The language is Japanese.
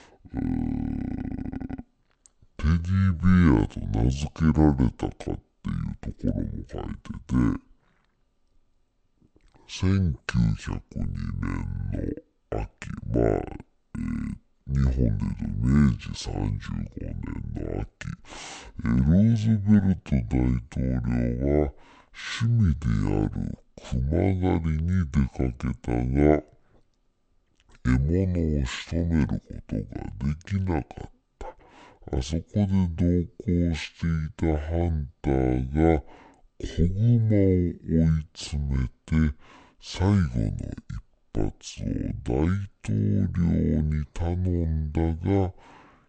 、テディ・ベアと名付けられたかっていうところも書いてて、1902年の秋、まあ、えー、日本で言うと明治35年の秋、えー、ルーズベルト大統領は趣味である熊狩りに出かけたが、獲物を仕留めることができなかった。あそこで同行していたハンターが子グマを追い詰めて最後の一発を大統領に頼んだが